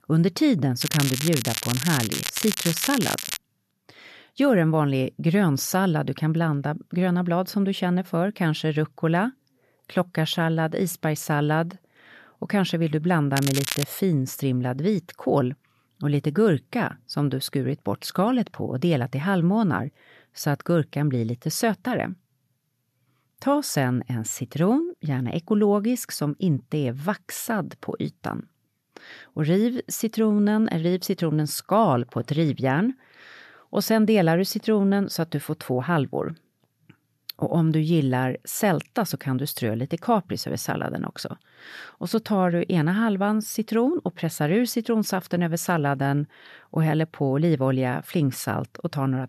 Under tiden så kan du bjuda på en härlig citrussallad Gör en vanlig grönsallad. Du kan blanda gröna blad som du känner för, kanske rucola, klockarsallad, isbergssallad och kanske vill du blanda med lite finstrimlad vitkål och lite gurka som du skurit bort skalet på och delat i halvmånar så att gurkan blir lite sötare. Ta sen en citron, gärna ekologisk, som inte är vaxad på ytan. Och riv, citronen, riv citronens skal på ett rivjärn. Och sen delar du citronen så att du får två halvor. Och om du gillar sälta så kan du strö lite kapris över salladen också. Och så tar du ena halvan citron och pressar ur citronsaften över salladen och häller på olivolja, flingsalt och tar några